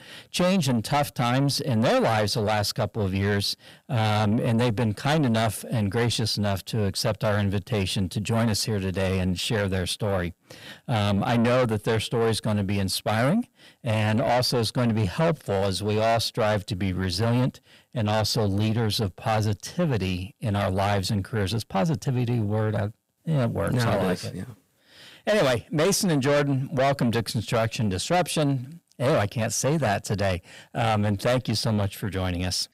change and tough times in their lives the last couple of years, um, and they've been kind enough and gracious enough to accept our invitation to join us here today and share their story. Um, i know that their story is going to be inspiring. And also, it's going to be helpful as we all strive to be resilient and also leaders of positivity in our lives and careers. It's positivity, word, I, yeah, it works. Now I, I like it. Yeah. Anyway, Mason and Jordan, welcome to Construction Disruption. Oh, I can't say that today. Um, and thank you so much for joining us.